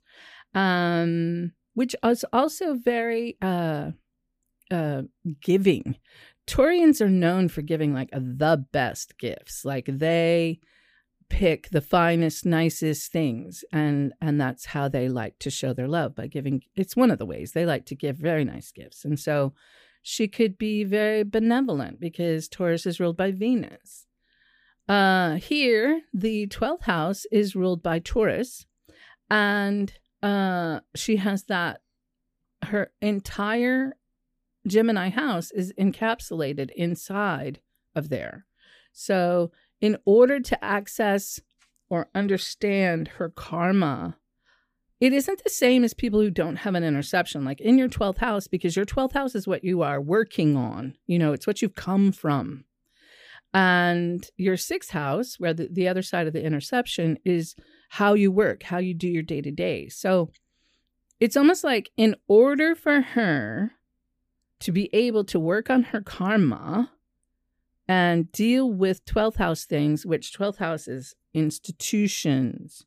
um, which is also very uh, uh, giving. Taurians are known for giving like a, the best gifts; like they pick the finest, nicest things, and and that's how they like to show their love by giving. It's one of the ways they like to give very nice gifts, and so she could be very benevolent because Taurus is ruled by Venus. Uh here the 12th house is ruled by Taurus and uh she has that her entire Gemini house is encapsulated inside of there. So in order to access or understand her karma it isn't the same as people who don't have an interception like in your 12th house because your 12th house is what you are working on you know it's what you've come from and your 6th house where the, the other side of the interception is how you work how you do your day to day so it's almost like in order for her to be able to work on her karma and deal with 12th house things which 12th house is institutions